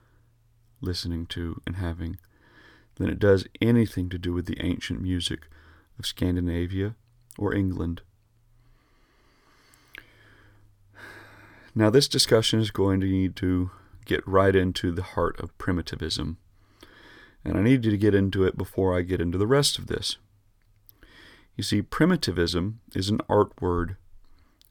listening to and having. Than it does anything to do with the ancient music of Scandinavia or England. Now this discussion is going to need to get right into the heart of primitivism, and I need you to get into it before I get into the rest of this. You see, primitivism is an art word.